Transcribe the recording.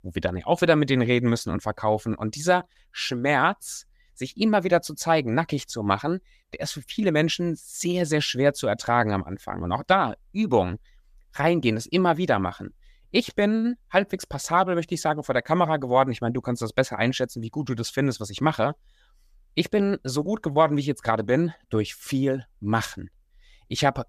wo wir dann ja auch wieder mit denen reden müssen und verkaufen. Und dieser Schmerz sich immer wieder zu zeigen, nackig zu machen, der ist für viele Menschen sehr, sehr schwer zu ertragen am Anfang. Und auch da Übung, reingehen, das immer wieder machen. Ich bin halbwegs passabel, möchte ich sagen, vor der Kamera geworden. Ich meine, du kannst das besser einschätzen, wie gut du das findest, was ich mache. Ich bin so gut geworden, wie ich jetzt gerade bin, durch viel machen. Ich habe